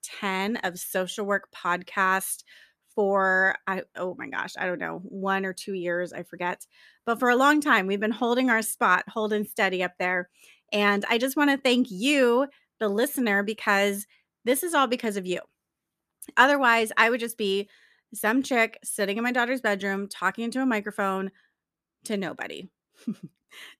10 of social work podcasts for i oh my gosh i don't know one or two years i forget but for a long time we've been holding our spot holding steady up there and i just want to thank you the listener because this is all because of you otherwise i would just be some chick sitting in my daughter's bedroom talking into a microphone to nobody